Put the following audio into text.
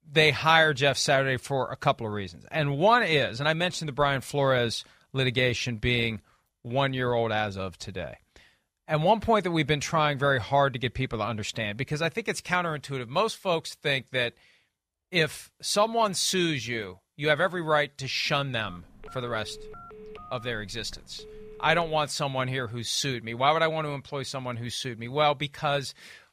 They hire Jeff Saturday for a couple of reasons. And one is, and I mentioned the Brian Flores litigation being one year old as of today. And one point that we've been trying very hard to get people to understand, because I think it's counterintuitive, most folks think that if someone sues you, you have every right to shun them for the rest of their existence. I don't want someone here who sued me. Why would I want to employ someone who sued me? Well, because.